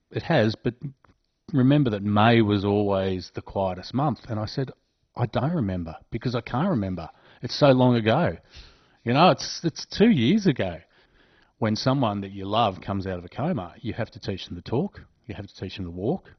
it has but remember that may was always the quietest month and i said i don't remember because i can't remember it's so long ago you know it's it's 2 years ago when someone that you love comes out of a coma you have to teach them to the talk you have to teach them to the walk